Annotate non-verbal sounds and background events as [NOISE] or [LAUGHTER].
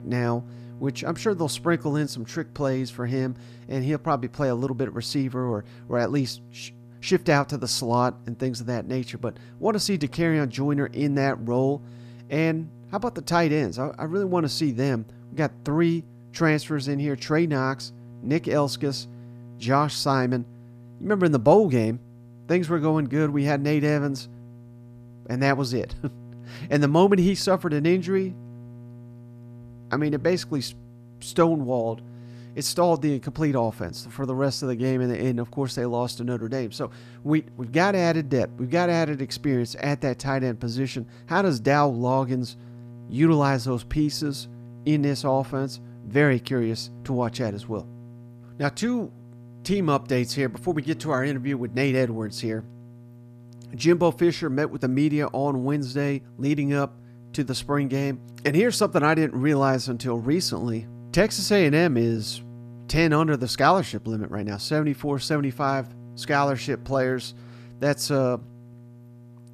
now, which I'm sure they'll sprinkle in some trick plays for him, and he'll probably play a little bit of receiver or, or at least. Sh- shift out to the slot and things of that nature but I want to see decarion joiner in that role and how about the tight ends I, I really want to see them we got three transfers in here trey knox nick Elskus, josh simon you remember in the bowl game things were going good we had nate evans and that was it [LAUGHS] and the moment he suffered an injury i mean it basically stonewalled it stalled the complete offense for the rest of the game and of course they lost to Notre Dame. So we we've got added depth, we've got added experience at that tight end position. How does Dow Loggins utilize those pieces in this offense? Very curious to watch that as well. Now two team updates here before we get to our interview with Nate Edwards here. Jimbo Fisher met with the media on Wednesday leading up to the spring game. And here's something I didn't realize until recently. Texas A and M is 10 under the scholarship limit right now, 74, 75 scholarship players. That's a, uh,